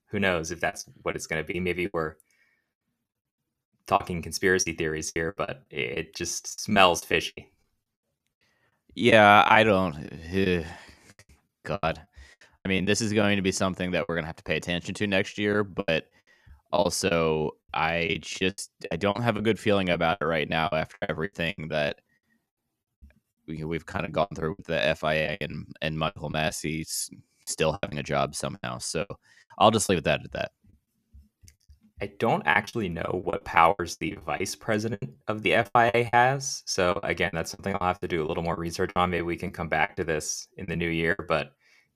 Who knows if that's what it's going to be? Maybe we're talking conspiracy theories here, but it just smells fishy. Yeah, I don't. God, I mean, this is going to be something that we're gonna to have to pay attention to next year. But also, I just I don't have a good feeling about it right now. After everything that we've kind of gone through with the FIA and and Michael Massey still having a job somehow, so I'll just leave it that at that. I don't actually know what powers the vice president of the FIA has. So again, that's something I'll have to do a little more research on. Maybe we can come back to this in the new year. But